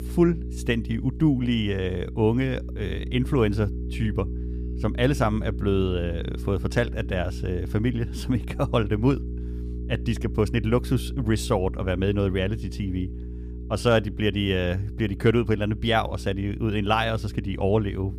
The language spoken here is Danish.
fuldstændig udulige uh, unge uh, influencer-typer, som alle sammen er blevet øh, fået fortalt af deres øh, familie, som ikke kan holde dem ud, at de skal på sådan et luksusresort og være med i noget reality-tv. Og så de, bliver, de, øh, bliver de kørt ud på et eller andet bjerg og sat i, ud i en lejr, og så skal de overleve